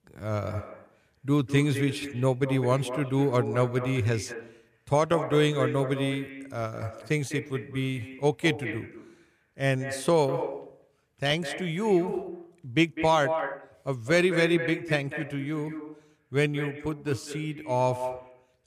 do things which nobody wants to do or nobody has thought of doing or nobody uh, thinks it would be okay to do. And so, thanks to you, big part, a very, very big thank you to you when you put the seed of